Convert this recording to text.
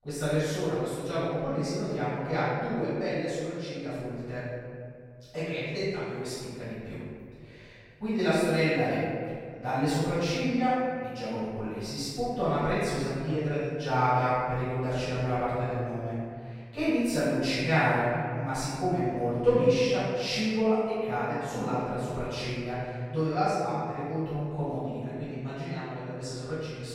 Questa persona, questo Giacomo Pollesi, notiamo che ha due belle sopracciglia folte e che è il dettaglio che spicca di più. Quindi la storiella è. Dalle sopracciglia di Giacomo Pollesi spunta una preziosa pietra di Giada, per ricordarci la prima parte del nome, che inizia a luccicare, ma siccome è molto liscia, scivola e cade sull'altra sopracciglia, dove va a sbattere contro un comodino. E quindi immaginiamo che da questa sopracciglia